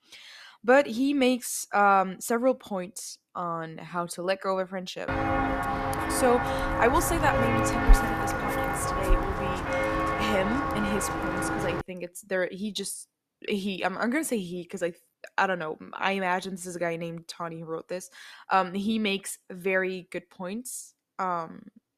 but he makes um, several points on how to let go of a friendship so i will say that maybe 10% of this podcast today will be him and his points because i think it's there he just he i'm, I'm gonna say he because i I don't know. I imagine this is a guy named Tony who wrote this. Um, he makes very good points um,